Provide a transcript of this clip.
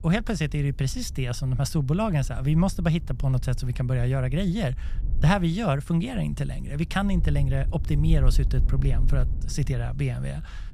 och helt plötsligt är det precis det som de här storbolagen säger. Vi måste bara hitta på något sätt så vi kan börja göra grejer. Det här vi gör fungerar inte längre. Vi kan inte längre optimera oss ut ett problem för att citera BMW.